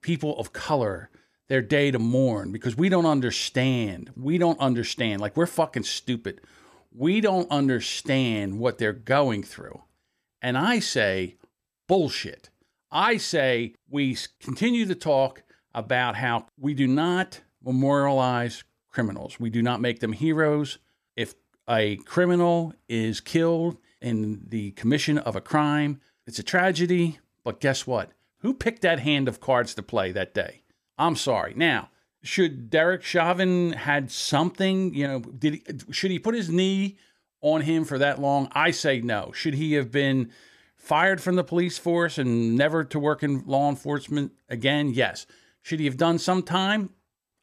people of color their day to mourn because we don't understand. We don't understand. Like, we're fucking stupid. We don't understand what they're going through. And I say bullshit. I say we continue to talk about how we do not memorialize criminals, we do not make them heroes. If a criminal is killed in the commission of a crime, it's a tragedy. But guess what? Who picked that hand of cards to play that day? I'm sorry. Now, should Derek Chauvin had something, you know, did he, should he put his knee on him for that long? I say no. Should he have been fired from the police force and never to work in law enforcement again? Yes. Should he have done some time?